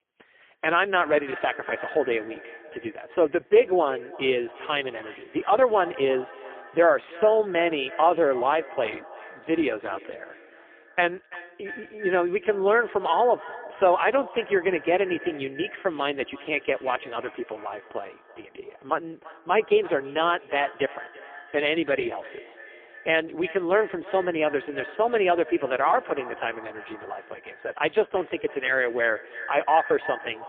And I'm not ready to sacrifice a whole day a week to do that. So the big one is time and energy. The other one is there are so many other live play videos out there. And you know we can learn from all of them so i don't think you're going to get anything unique from mine that you can't get watching other people live play d&d my, my games are not that different than anybody else's and we can learn from so many others and there's so many other people that are putting the time and energy into live play games that i just don't think it's an area where i offer something